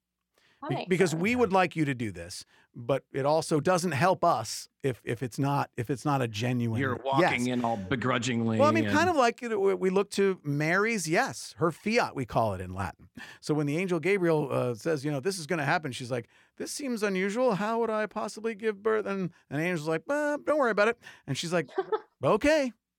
Because we would like you to do this, but it also doesn't help us if if it's not if it's not a genuine. You're walking yes. in all begrudgingly. Well, I mean, and... kind of like you know, we look to Mary's yes, her fiat we call it in Latin. So when the angel Gabriel uh, says, you know, this is going to happen, she's like, "This seems unusual. How would I possibly give birth?" And, and the angel's like, well, "Don't worry about it." And she's like, "Okay,